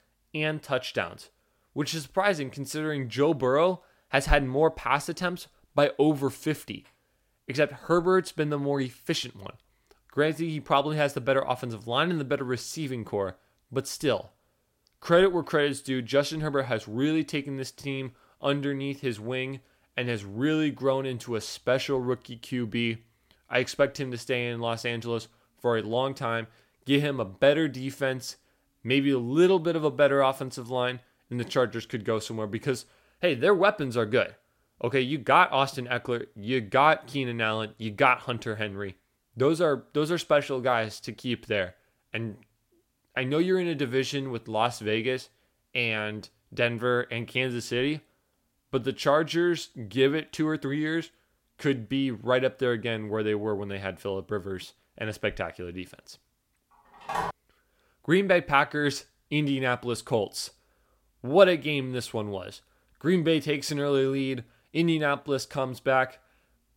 and touchdowns which is surprising considering joe burrow has had more pass attempts by over 50 except herbert's been the more efficient one granted he probably has the better offensive line and the better receiving core but still credit where credit's due justin herbert has really taken this team underneath his wing and has really grown into a special rookie qb i expect him to stay in los angeles for a long time give him a better defense maybe a little bit of a better offensive line and the Chargers could go somewhere because, hey, their weapons are good. Okay, you got Austin Eckler, you got Keenan Allen, you got Hunter Henry. Those are those are special guys to keep there. And I know you're in a division with Las Vegas, and Denver, and Kansas City, but the Chargers give it two or three years, could be right up there again where they were when they had Philip Rivers and a spectacular defense. Green Bay Packers, Indianapolis Colts. What a game this one was! Green Bay takes an early lead, Indianapolis comes back,